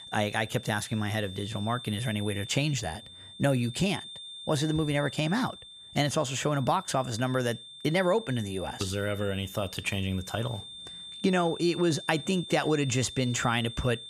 I, I kept asking my head of digital marketing, is there any way to change that? No, you can't. Well, so the movie never came out. And it's also showing a box office number that it never opened in the US. Was there ever any thought to changing the title? You know, it was, I think that would have just been trying to put,